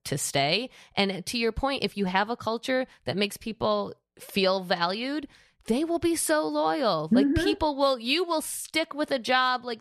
to stay and to your point if you have a culture that makes people feel valued they will be so loyal mm-hmm. like people will you will stick with a job